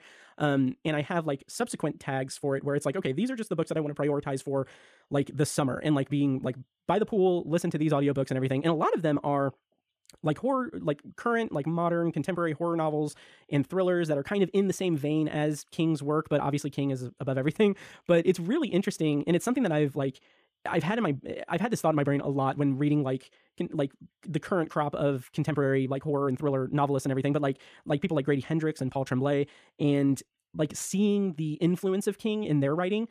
Um and I have like subsequent tags for it where it's like, okay, these are just the books that I want to prioritize for like the summer and like being like by the pool, listen to these audiobooks and everything. And a lot of them are like horror like current like modern contemporary horror novels and thrillers that are kind of in the same vein as King's work but obviously King is above everything but it's really interesting and it's something that I've like I've had in my I've had this thought in my brain a lot when reading like can like the current crop of contemporary like horror and thriller novelists and everything but like like people like Grady Hendrix and Paul Tremblay and like seeing the influence of king in their writing